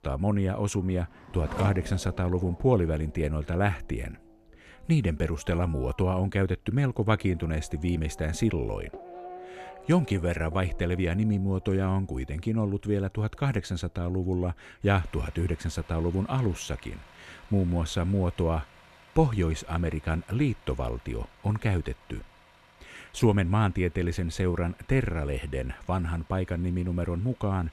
monia osumia 1800-luvun puolivälin tienoilta lähtien. Niiden perusteella muotoa on käytetty melko vakiintuneesti viimeistään silloin. Jonkin verran vaihtelevia nimimuotoja on kuitenkin ollut vielä 1800-luvulla ja 1900-luvun alussakin. Muun muassa muotoa Pohjois-Amerikan liittovaltio on käytetty. Suomen maantieteellisen seuran Terralehden vanhan paikan niminumeron mukaan